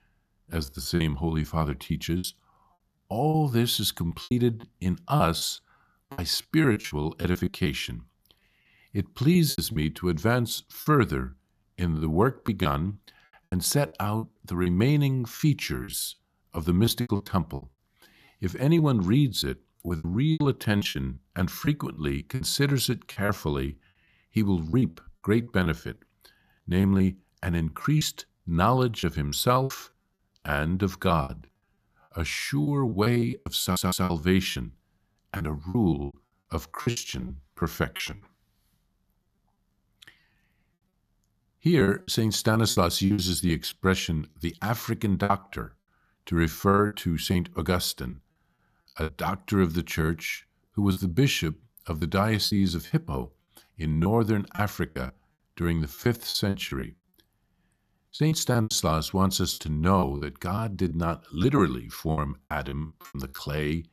as the same Holy Father teaches, all this is completed in us by spiritual edification. It pleases me to advance further in the work begun and set out the remaining features of the mystical temple. If anyone reads it with real attention and frequently considers it carefully, he will reap great benefit, namely, an increased knowledge of himself and of God a sure way of salvation and a rule of christian perfection here saint stanislaus uses the expression the african doctor to refer to saint augustine a doctor of the church who was the bishop of the diocese of hippo in northern africa during the 5th century St. Stanislaus wants us to know that God did not literally form Adam from the clay